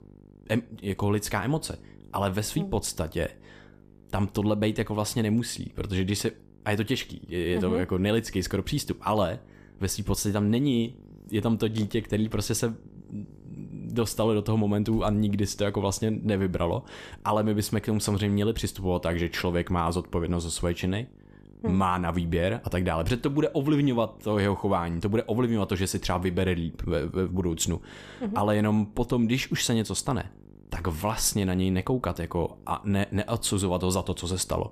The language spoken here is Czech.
em, jako lidská emoce. Ale ve své mm-hmm. podstatě tam tohle bejt jako vlastně nemusí, protože když se, a je to těžký, je, je uh-huh. to jako nejlidský skoro přístup, ale ve své podstatě tam není, je tam to dítě, který prostě se dostalo do toho momentu a nikdy se to jako vlastně nevybralo, ale my bychom k tomu samozřejmě měli přistupovat tak, že člověk má zodpovědnost za svoje činy, uh-huh. má na výběr a tak dále, protože to bude ovlivňovat to jeho chování, to bude ovlivňovat to, že si třeba vybere líp v, v budoucnu, uh-huh. ale jenom potom, když už se něco stane, tak vlastně na něj nekoukat jako a ne, neodsuzovat ho za to, co se stalo,